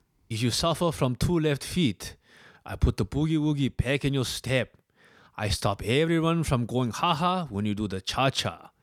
If you suffer from two left feet, I put the boogie woogie back in your step. I stop everyone from going haha when you do the cha cha.